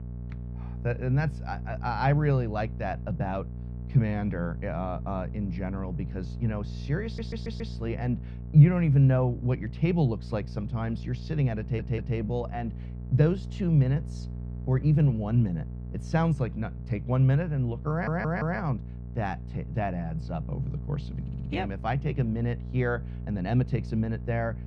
And that's I, I really like that about Commander uh, uh, in general because you know seriously, and you don't even know what your table looks like. Sometimes you're sitting at a table, and those two minutes or even one minute—it sounds like not, take one minute and look around. That ta- that adds up over the course of a game. Yeah. If I take a minute here, and then Emma takes a minute there,